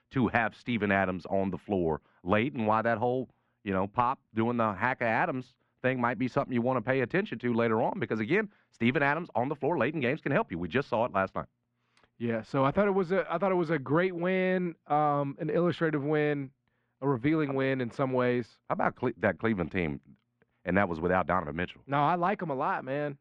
to have Steven Adams on the floor late, and why that whole you know pop doing the hack of Adams thing might be something you want to pay attention to later on because again Steven Adams on the floor late in games can help you we just saw it last night yeah so I thought it was a I thought it was a great win um an illustrative win a revealing win in some ways how about Cle- that Cleveland team and that was without Donovan Mitchell no I like him a lot man